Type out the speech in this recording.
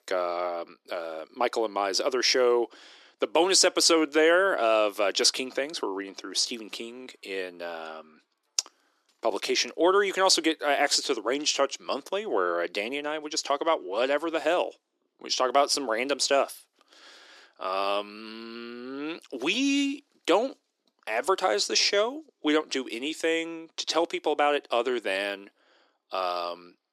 uh, uh, Michael and my's other show. The bonus episode there of uh, Just King Things, we're reading through Stephen King in um, publication order. You can also get access to the Range Touch Monthly, where uh, Danny and I would just talk about whatever the hell. We just talk about some random stuff. Um, we don't advertise the show. We don't do anything to tell people about it other than um,